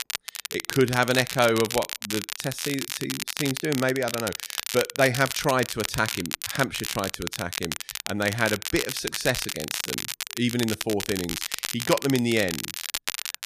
it could have an echo of what the test team teams doing maybe i don't know but they have tried to attack him hampshire tried to attack him and they had a bit of success against them even in the fourth innings he got them in the end